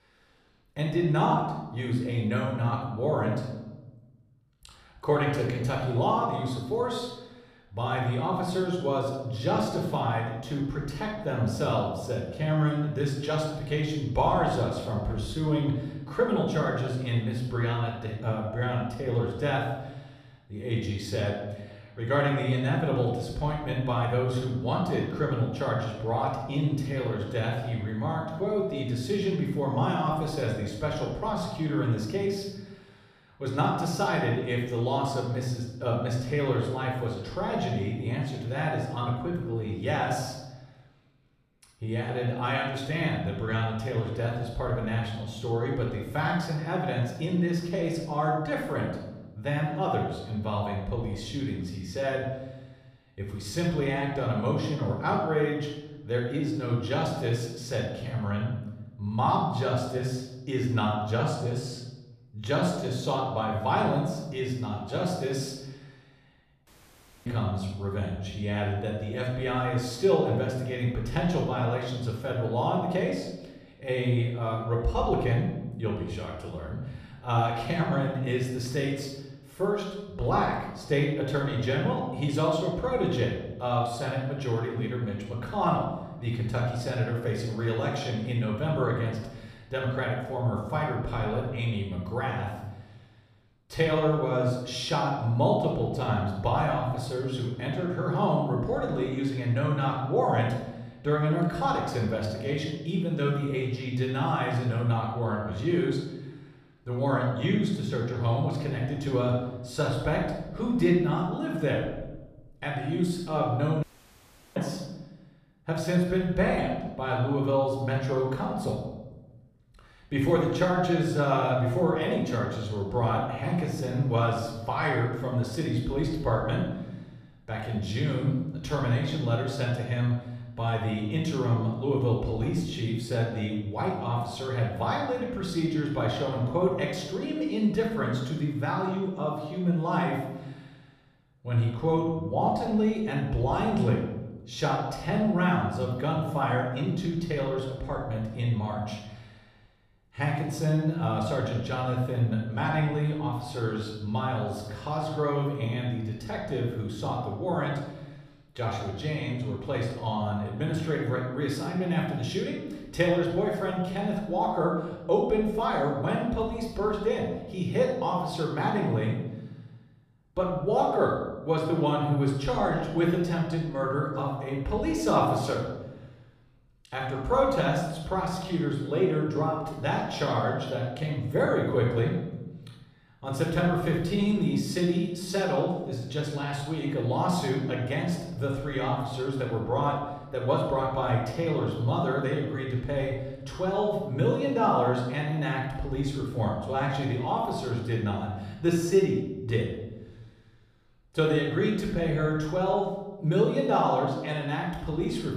And did not use a no-knock warrant. According to Kentucky law, the use of force by the officers was justified to protect themselves," said Cameron. "This justification bars us from pursuing criminal charges in Miss Brianna uh, Taylor's death," the AG said. Regarding the inevitable disappointment by those who wanted criminal charges brought in Taylor's death, he remarked, quote, "The decision before my office as the special prosecutor in this case was not decided if the loss of Mrs. of Miss Taylor's life was a tragedy. The answer to that is unequivocally yes." He added, "I understand that Brianna Taylor's death is part of a national story, but the facts and evidence in this case are different." Than others involving police shootings, he said. If we simply act on emotion or outrage, there is no justice, said Cameron. Mob justice is not justice. Justice sought by violence is not justice. becomes revenge. He added that the FBI is still investigating potential violations of federal law in the case. A uh, Republican. You'll be shocked to learn. Uh, Cameron is the state's first black state attorney general. He's also a protege of Senate Majority Leader Mitch McConnell, the Kentucky senator facing reelection in November against Democratic former fighter pilot Amy McGrath. Taylor was shot multiple times by officers who entered her home, reportedly using a no knock warrant. During a narcotics investigation, even though the AG denies a no-knock warrant was used, the warrant used to search her home was connected to a suspect who did not live there, and the use of no-knock warrants have since been banned by Louisville's Metro Council. Before the charges, uh, before any charges were brought, Hankison was fired from the city's police department. Back in June, a termination letter sent to him by the interim Louisville police chief said the white officer had violated procedures by showing, quote, extreme indifference to the value of human life when he, quote, wantonly and blindly shot 10 rounds of gunfire into Taylor's apartment in March. Hankinson, uh, Sergeant Jonathan Mattingly, Officers Miles Cosgrove, and the detective who sought the warrant, Joshua Janes, were placed on administrative re- reassignment after the shooting. Taylor's boyfriend, Kenneth Walker, opened fire when police burst in. He hit Officer Mattingly, but Walker was the one who was charged with attempted murder of a police officer. After protests, prosecutors later dropped that charge. That came very quickly. On September 15, the city settled. This is just last week. A lawsuit against the three officers that were brought—that was brought by Taylor's mother. They agreed to pay $12 million and enact police reforms. Well, actually, the officers did not. The city did. So they agreed to pay her $12 dollars million dollars and enact police